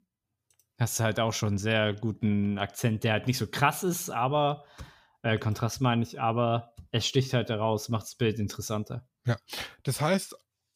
hast du halt auch schon einen sehr guten Akzent, der halt nicht so krass ist, aber, äh, Kontrast meine ich, aber es sticht halt daraus, macht das Bild interessanter. Ja, das heißt